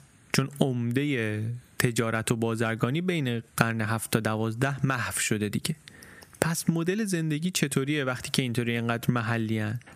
چون عمده تجارت و بازرگانی بین قرن هفت تا دوازده محو شده دیگه پس مدل زندگی چطوریه وقتی که اینطوری اینقدر محلیان